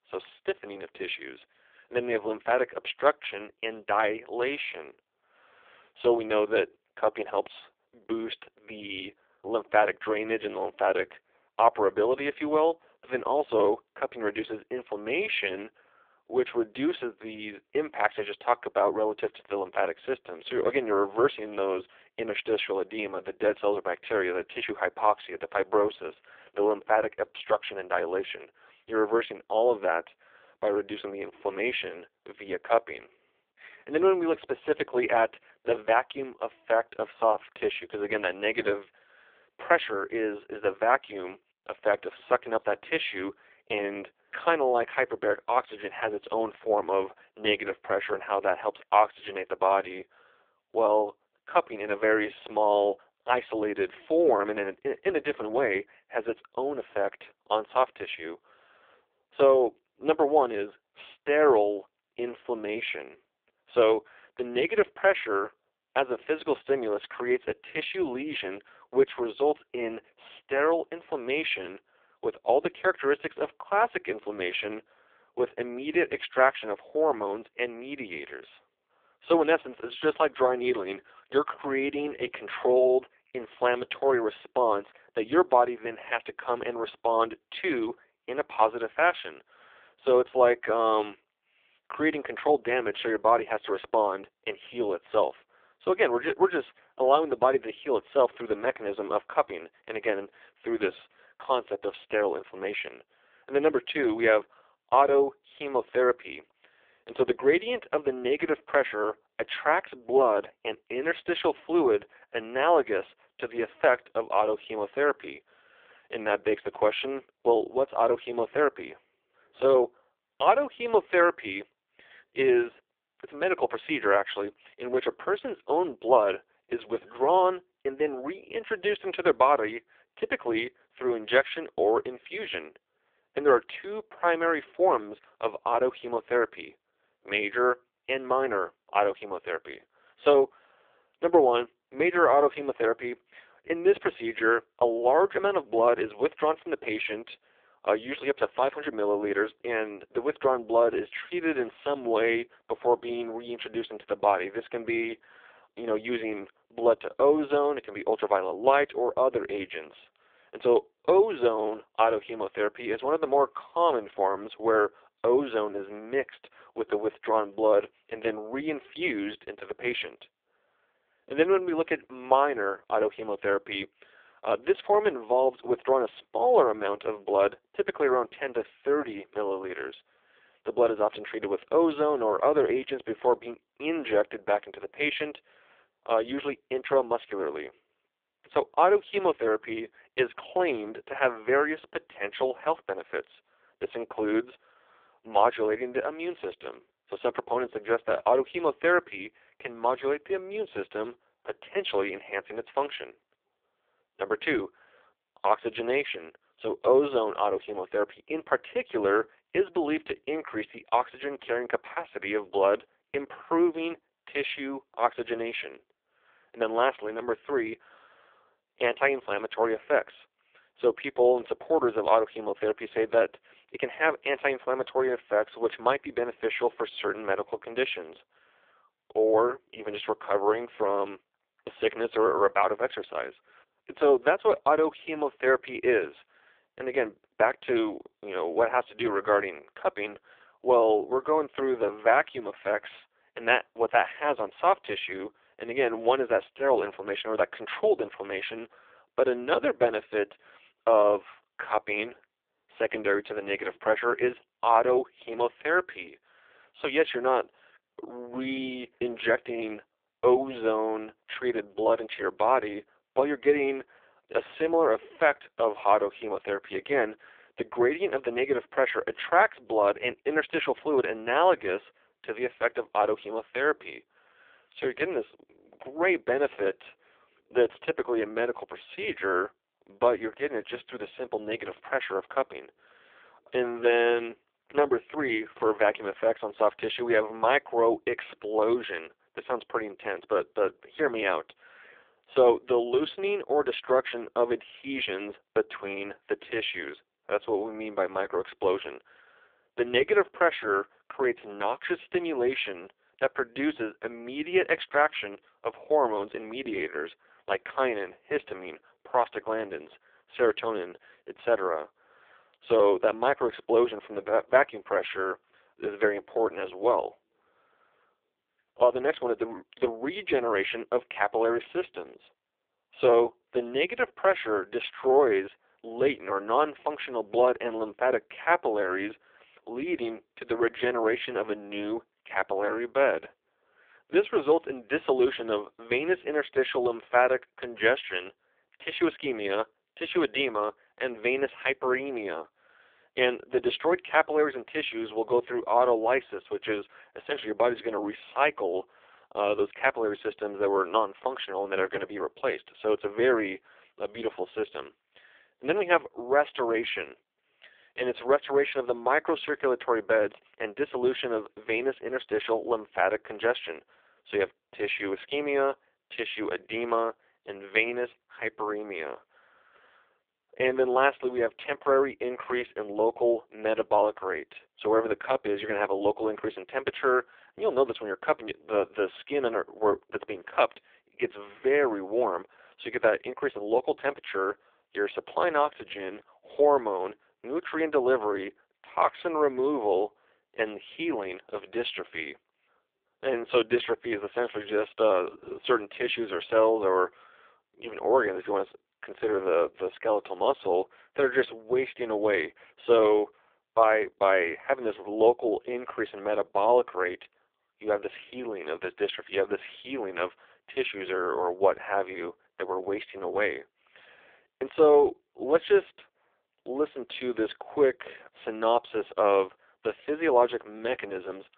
so stiffening of tissues. And then we have lymphatic obstruction and dilation. So we know that cupping helps boost the lymphatic drainage and the lymphatic. Operability, if you will, but then also cupping reduces inflammation, which reduces these impacts I just talked about relative to the lymphatic system. So, again, you're reversing those interstitial edema, the dead cells or bacteria, the tissue hypoxia, the fibrosis, the lymphatic obstruction and dilation. You're reversing all of that by reducing the inflammation via cupping. And then, when we look specifically at the vacuum effect of soft tissue, because again, that negative. Pressure is, is the vacuum effect of sucking up that tissue, and kind of like hyperbaric oxygen has its own form of negative pressure and how that helps oxygenate the body. Well, cupping in a very small, isolated form and in a, in a different way has its own effect on soft tissue. So, number one is sterile inflammation. So, the negative pressure. As a physical stimulus creates a tissue lesion, which results in sterile inflammation with all the characteristics of classic inflammation with immediate extraction of hormones and mediators. So, in essence, it's just like dry needling. You're creating a controlled inflammatory response that your body then has to come and respond to in a positive fashion. So, it's like um, creating controlled damage so your body has to respond and heal itself. So, again, we're just allowing the body to heal itself through the mechanism of cupping, and again, through this concept of sterile inflammation. And then, number two, we have autohemotherapy. And so, the gradient of the negative pressure attracts blood and interstitial fluid analogous to the effect of autohemotherapy. And that begs the question well, what's autohemotherapy? So, autohemotherapy is. It's a medical procedure, actually, in which a person's own blood is withdrawn and then reintroduced into their body, typically through injection or infusion. And there are two primary forms of autohemotherapy major and minor autohemotherapy. So, number one major autohemotherapy. In this procedure, a large amount of blood is withdrawn from the patient. Uh, usually up to 500 milliliters, and the withdrawn blood is treated in some way before being reintroduced into the body. This can be, you know, using blood to ozone. It can be ultraviolet light or other agents. And so, ozone autohemotherapy is one of the more common forms where ozone is mixed with the withdrawn blood and then reinfused into the patient. And then, when we look at minor autochemotherapy, uh, this form involves withdrawing a smaller amount of blood, typically around 10 to 30 milliliters. The blood is often treated with ozone or other agents before being injected back into the patient, uh, usually intramuscularly. So, autochemotherapy is claimed to have various potential health benefits. This includes modulating the immune system. So, some proponents suggest that autochemotherapy can modulate the immune system, potentially enhancing its function. Number two, oxygenation. So, ozone autohemotherapy in particular is believed to increase the oxygen carrying capacity of blood, improving tissue oxygenation. And then, lastly, number three, anti inflammatory effects. So, people and supporters of autohemotherapy say that it can have anti inflammatory effects, which might be beneficial for certain medical conditions or even just recovering from a sickness or, or a bout of exercise so that's what autohemotherapy is and again back to you know what it has to do regarding cupping well we're going through the vacuum effects and that what that has on soft tissue and again one is that sterile inflammation or that controlled inflammation but another benefit of cupping secondary to the negative pressure is autohemotherapy so yes you're not re-injecting ozone treated blood into your body but you're getting a similar effect of auto-chemotherapy again the gradient of the negative pressure attracts blood and interstitial fluid analogous to the effect of auto so you're getting this great benefit that's typically a medical procedure but you're getting it just through the simple negative pressure of cupping and then number three for vacuum effects on soft tissue we have micro-explosion this sounds pretty intense but but hear me out so the loosening or destruction of adhesions between the tissues that's what we mean by microexplosion the negative pressure creates noxious stimulation that produces immediate extraction of hormones and mediators like kinin histamine prostaglandins serotonin etc so that microexplosion from the b- vacuum pressure is very important as well uh, the next one is the, re- the regeneration of capillary systems. So, the negative pressure destroys latent or non functional blood and lymphatic capillaries, leading to the regeneration of a new capillary bed. This results in dissolution of venous interstitial lymphatic congestion, tissue ischemia, tissue edema, and venous hyperemia. And the destroyed capillaries and tissues will go through autolysis, which is essentially your body's going to recycle uh, those capillary systems that were non functional and that are going to be replaced. So it's a very uh, beautiful system. And then we have restoration, and it's restoration of the microcirculatory beds and dissolution of venous interstitial lymphatic congestion. So you have tissue ischemia, tissue edema, and venous hyperemia and then lastly we have temporary increase in local metabolic rate so wherever the cup is you're going to have a local increase in temperature and you'll know this when you're cupping the, the skin under where that's being cupped gets very warm so you get that increase in local temperature you're supplying oxygen hormone nutrient delivery toxin removal and healing of dystrophy and so dystrophy is essentially just uh, certain tissues or cells or even organs if you want to Consider the, the skeletal muscle that are just wasting away. So, by, by having this local increase in metabolic rate, you have this healing of this dystrophy, you have this healing of tissues or, or what have you that were wasting away. And so, let's just listen to this quick synopsis of the physiologic mechanisms